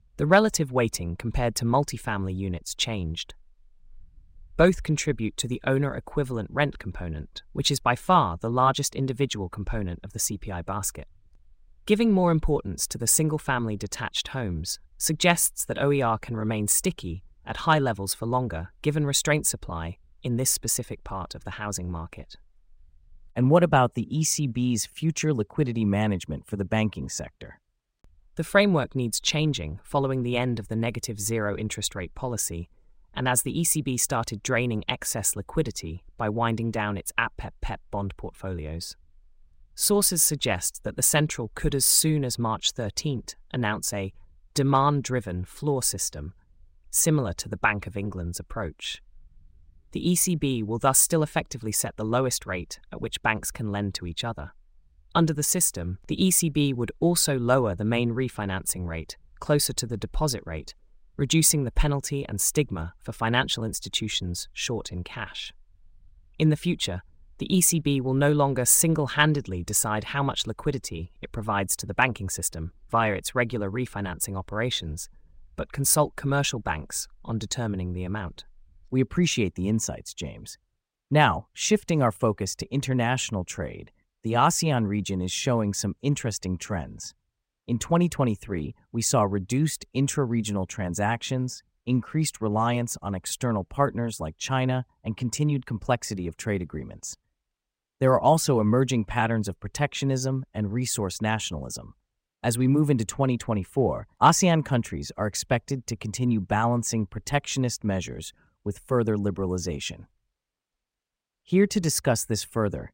The relative weighting compared to multifamily units changed. Both contribute to the owner equivalent rent component, which is by far the largest individual component of the CPI basket. Giving more importance to the single family detached homes suggests that OER can remain sticky at high levels for longer, given restraint supply in this specific part of the housing market. And what about the ECB's future liquidity management for the banking sector? The framework needs changing following the end of the negative zero interest rate policy and as the ECB started draining excess liquidity by winding down its APEP PEP bond portfolios. Sources suggest that the central could as soon as March 13th announce a demand-driven floor system, similar to the Bank of England's approach. The ECB will thus still effectively set the lowest rate at which banks can lend to each other. Under the system, the ECB would also lower the main refinancing rate closer to the deposit rate Reducing the penalty and stigma for financial institutions short in cash. In the future, the ECB will no longer single handedly decide how much liquidity it provides to the banking system via its regular refinancing operations, but consult commercial banks on determining the amount. We appreciate the insights, James. Now, shifting our focus to international trade, the ASEAN region is showing some interesting trends. In 2023, we saw reduced intra regional transactions, increased reliance on external partners like China, and continued complexity of trade agreements. There are also emerging patterns of protectionism and resource nationalism. As we move into 2024, ASEAN countries are expected to continue balancing protectionist measures with further liberalization. Here to discuss this further